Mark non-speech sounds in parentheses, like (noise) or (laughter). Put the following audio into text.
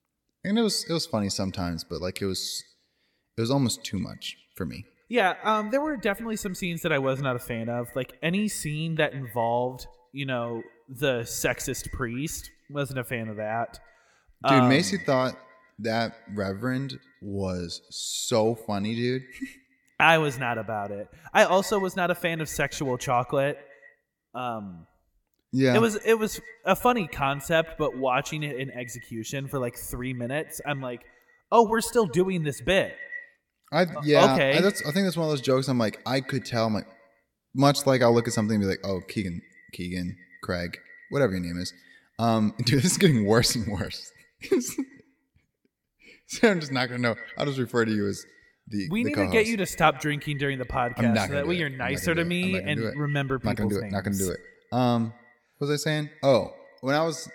And it was it was funny sometimes, but like it was it was almost too much for me. Yeah, um, there were definitely some scenes that I was not a fan of, like any scene that involved you know the sexist priest. Wasn't a fan of that. Dude, Macy um, thought that reverend was so funny dude (laughs) i was not about it i also was not a fan of sexual chocolate um yeah it was it was a funny concept but watching it in execution for like three minutes i'm like oh we're still doing this bit i yeah okay i, that's, I think that's one of those jokes i'm like i could tell my, much like i'll look at something and be like oh keegan keegan craig whatever your name is um dude this is getting worse and worse (laughs) (laughs) I'm just not gonna know. I'll just refer to you as the. We the need co-host. to get you to stop drinking during the podcast I'm not so that way you're nicer to me and remember people's names. Not gonna do it. To I'm not gonna do it. I'm gonna do it. Um, what was I saying? Oh, when I was